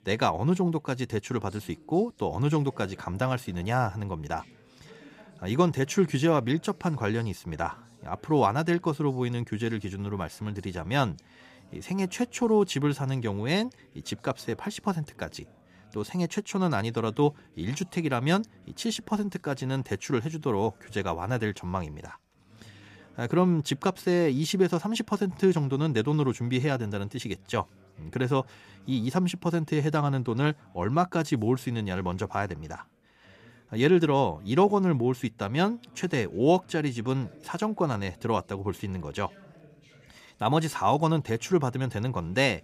내가 어느 정도까지 대출을 받을 수 있고 또 어느 정도까지 감당할 수 있느냐 하는 겁니다. 이건 대출 규제와 밀접한 관련이 있습니다. 앞으로 완화될 것으로 보이는 규제를 기준으로 말씀을 드리자면 생애 최초로 집을 사는 경우엔 집값의 80%까지 또 생애 최초는 아니더라도 1주택이라면 70%까지는 대출을 해주도록 규제가 완화될 전망입니다. 그럼 집값의 20에서 30% 정도는 내 돈으로 준비해야 된다는 뜻이겠죠. 그래서 이 20, 30%에 해당하는 돈을 얼마까지 모을 수 있느냐를 먼저 봐야 됩니다. 예를 들어, 1억 원을 모을 수 있다면, 최대 5억짜리 집은 사정권 안에 들어왔다고 볼수 있는 거죠. 나머지 4억 원은 대출을 받으면 되는 건데,